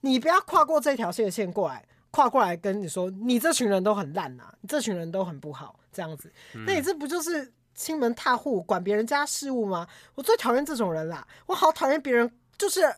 你不要跨过这条线线过来，跨过来跟你说你这群人都很烂呐、啊，你这群人都很不好这样子、嗯，那你这不就是？亲门踏户管别人家事务吗？我最讨厌这种人啦！我好讨厌别人，就是